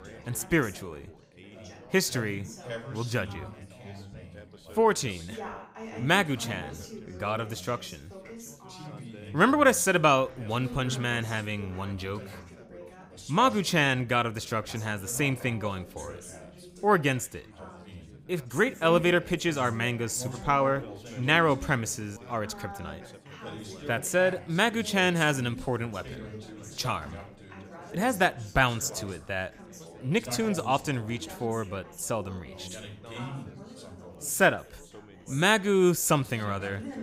and spiritually. History will judge you. 14. Magu chan, God of Destruction. Remember what I said about One Punch Man having one joke? Magu chan, God of Destruction, has the same thing going for it. Or against it. If great elevator pitches are manga's superpower, narrow premises are its kryptonite. That said, Magu chan has an important weapon charm. It has that bounce to it that Nicktoons often reached for but seldom reached. Setup Magu something or other,